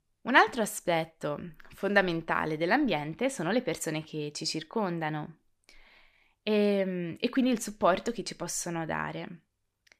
Un altro aspetto fondamentale dell'ambiente sono le persone che ci circondano e, e quindi il supporto che ci possono dare.